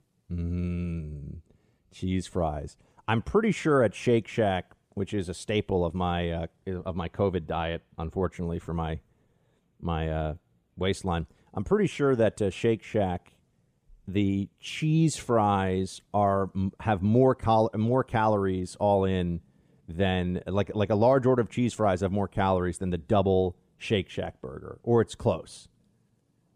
Mm. Cheese fries. I'm pretty sure at Shake Shack. Which is a staple of my uh, of my COVID diet, unfortunately for my my uh, waistline. I'm pretty sure that uh, Shake Shack the cheese fries are have more cal- more calories all in than like like a large order of cheese fries have more calories than the double Shake Shack burger or it's close.